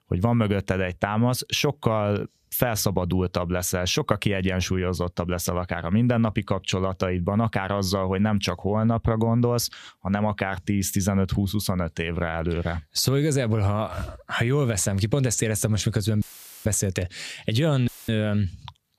hogy van mögötted egy támasz, sokkal felszabadultabb leszel, sokkal kiegyensúlyozottabb leszel akár a mindennapi kapcsolataidban, akár azzal, hogy nem csak holnapra gondolsz, hanem akár 10-15-20-25 évre előre. Szóval igazából, ha, ha jól veszem ki, pont ezt éreztem most, miközben beszéltél, egy olyan